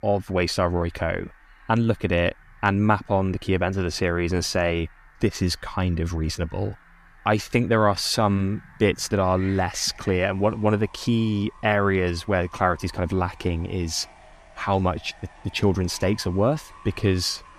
of waystar royco and look at it and map on the key events of the series and say this is kind of reasonable i think there are some bits that are less clear and one of the key areas where clarity is kind of lacking is how much the children's stakes are worth because